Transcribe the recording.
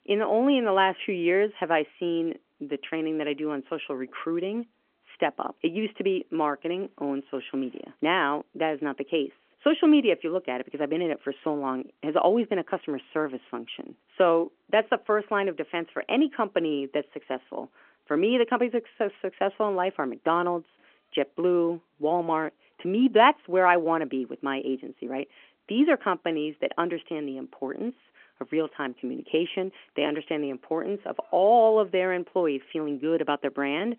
in only in the last few years have I seen the training that I do on social recruiting step up. It used to be marketing on social media. Now that is not the case. Social media, if you look at it, because I've been in it for so long, has always been a customer service function. So that's the first line of defense for any company that's successful. For me, the companies that are successful in life are McDonald's, JetBlue, Walmart to me that's where i want to be with my agency right these are companies that understand the importance of real-time communication they understand the importance of all of their employees feeling good about their brand